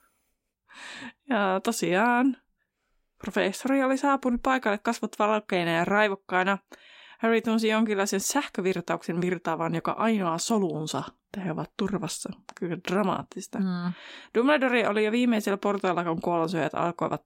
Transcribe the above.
Ja tosiaan, Professori oli saapunut paikalle kasvot valkkeina ja raivokkaina. Harry tunsi jonkinlaisen sähkövirtauksen virtaavan, joka ainoa soluunsa. He ovat turvassa. Kyllä dramaattista. Mm. Dumbledore oli jo viimeisellä portailla, kun alkoivat